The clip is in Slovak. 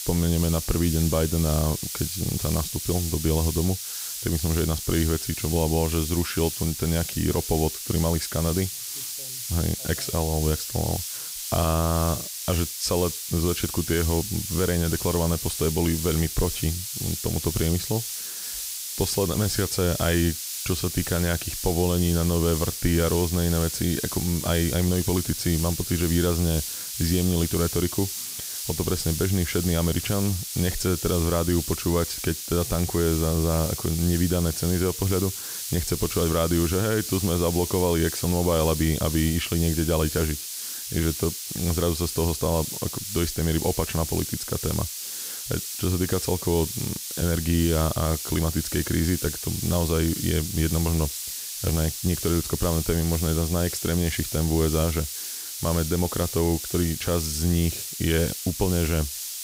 na prvý deň Biden a keď sa nastúpil do Bieleho domu, tak myslím, že jedna z prvých vecí, čo bola, bola, že zrušil tu ten nejaký ropovod, ktorý mali z Kanady. Ja, Hej, a... XL alebo XL. A a že celé začiatku tie jeho verejne deklarované postoje boli veľmi proti tomuto priemyslu. Posledné mesiace aj čo sa týka nejakých povolení na nové vrty a rôzne iné veci, ako aj, aj mnohí politici mám pocit, že výrazne zjemnili tú retoriku. O to presne bežný všedný Američan nechce teraz v rádiu počúvať, keď teda tankuje za, za ako nevydané ceny z jeho pohľadu, nechce počúvať v rádiu, že hej, tu sme zablokovali Exxon Mobile, aby, aby išli niekde ďalej ťažiť. I že to zrazu sa z toho stala do istej miery opačná politická téma. čo sa týka celkovo energii a, a klimatickej krízy, tak to naozaj je jedno možno až na niektoré ľudskoprávne témy, možno jedna z najextrémnejších tém v USA, že máme demokratov, ktorý čas z nich je úplne, že